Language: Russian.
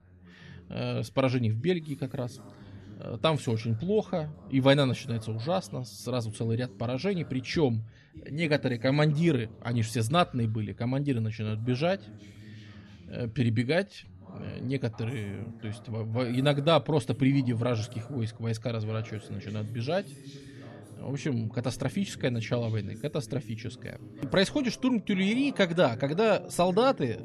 С поражений в Бельгии как раз. Там все очень плохо, и война начинается ужасно, сразу целый ряд поражений, причем некоторые командиры, они же все знатные были, командиры начинают бежать, перебегать некоторые, то есть иногда просто при виде вражеских войск войска разворачиваются начинают бежать, в общем катастрофическое начало войны катастрофическое. Происходит штурм Тюльери, когда когда солдаты